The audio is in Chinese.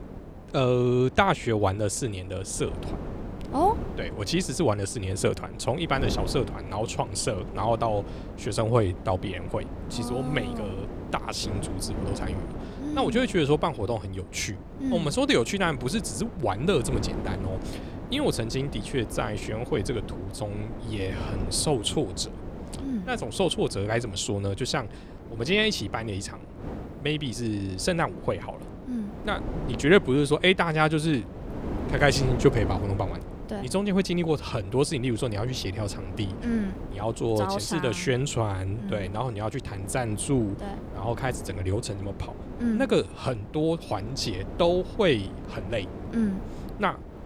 ，呃，大学玩了四年的社团哦，对我其实是玩了四年社团，从一般的小社团，然后创社，然后到学生会，到毕业会。其实我每个大型组织我都参与了、哦，那我就会觉得说办活动很有趣、嗯。我们说的有趣当然不是只是玩乐这么简单哦、喔，因为我曾经的确在学生会这个途中也很受挫折。嗯，那种受挫折该怎么说呢？就像我们今天一起办的一场，maybe 是圣诞舞会好了。嗯，那你绝对不是说哎、欸，大家就是。开开心心就可以把活动办完。对，你中间会经历过很多事情，例如说你要去协调场地，嗯，你要做前置的宣传，对、嗯，然后你要去谈赞助，对、嗯，然后开始整个流程怎么跑，嗯，那个很多环节都会很累，嗯，那